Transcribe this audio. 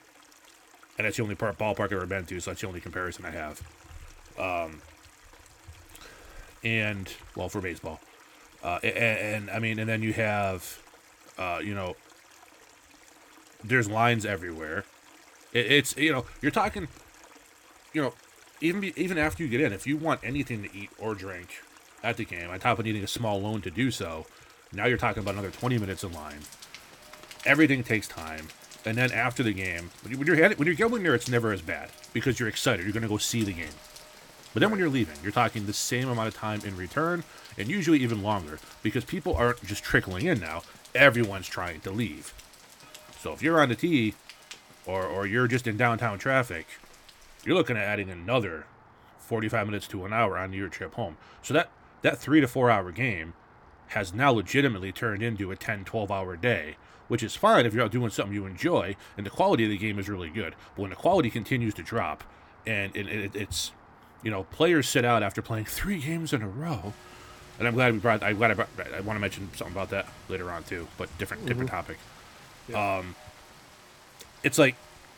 and that's the only part, ballpark I've ever been to, so that's the only comparison I have. Um, and well, for baseball, uh, and, and I mean, and then you have, uh, you know, there's lines everywhere. It, it's you know, you're talking, you know, even be, even after you get in, if you want anything to eat or drink at the game, on top of needing a small loan to do so, now you're talking about another 20 minutes in line. Everything takes time. And then after the game, when, you, when you're when you're gambling there, it's never as bad because you're excited. You're going to go see the game, but then when you're leaving, you're talking the same amount of time in return, and usually even longer because people aren't just trickling in now. Everyone's trying to leave, so if you're on the tee, or or you're just in downtown traffic, you're looking at adding another forty-five minutes to an hour on your trip home. So that that three to four-hour game has now legitimately turned into a 10-12 hour day which is fine if you're out doing something you enjoy and the quality of the game is really good but when the quality continues to drop and it, it, it's you know players sit out after playing three games in a row and i'm glad we brought I'm glad i brought, I, want to mention something about that later on too but different mm-hmm. topic yeah. um it's like